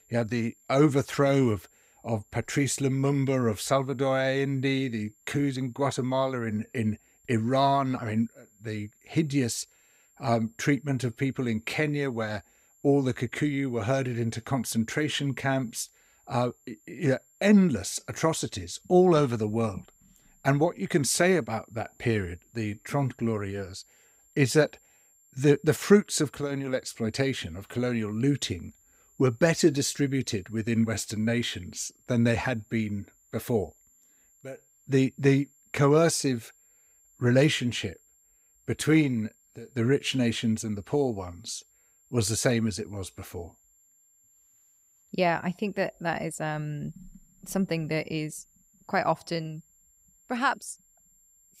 You had the overthrow of of Patrice Lumumba of Salvador Allende, the coups in Guatemala in in Iran, I mean, the hideous um, treatment of people in Kenya, where all the Kikuyu were herded into concentration camps, uh, it, it, endless atrocities all over the world. And what you can say about that period, the Trente Glorieuses, is that the, the fruits of colonial exploitation, of colonial looting, were better distributed within Western nations than they had been before. But the the coercive relationship between the, the rich nations and the poor ones was the same as it was before yeah i think that that is um, something that is quite often perhaps